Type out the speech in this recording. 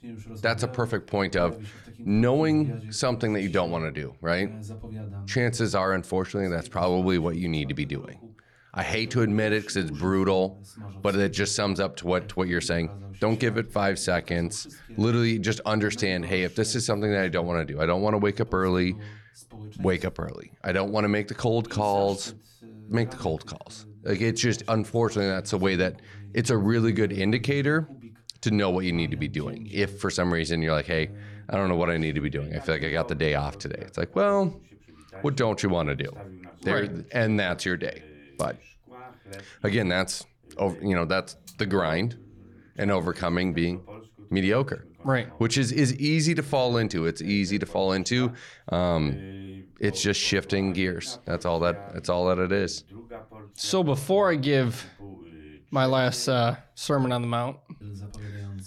that's a perfect point of knowing something that you don't want to do, right? Chances are unfortunately that's probably what you need to be doing. I hate to admit it cuz it's brutal, but it just sums up to what to what you're saying. Don't give it 5 seconds. Literally just understand, hey, if this is something that I don't want to do. I don't want to wake up early, wake up early. I don't want to make the cold calls, make the cold calls. Like it's just unfortunately that's a way that it's a really good indicator to know what you need to be doing. If for some reason you're like, "Hey, I don't know what I need to be doing," I feel like I got the day off today. It's like, well, what don't you want to do? There, right. And that's your day. But again, that's You know, that's the grind and overcoming being mediocre, right? Which is is easy to fall into. It's easy to fall into. Um, it's just shifting gears. That's all that. That's all that it is. So before I give my last uh, sermon on the mount,